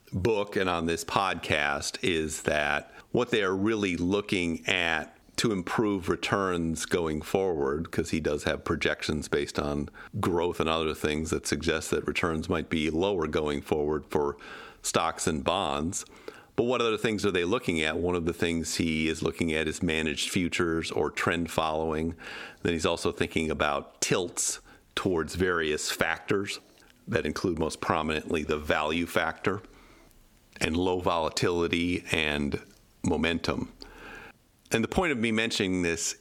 book and on this podcast is that what they are really looking at. To improve returns going forward, because he does have projections based on growth and other things that suggest that returns might be lower going forward for stocks and bonds. But what other things are they looking at? One of the things he is looking at is managed futures or trend following. Then he's also thinking about tilts towards various factors that include, most prominently, the value factor and low volatility and momentum. And the point of me mentioning this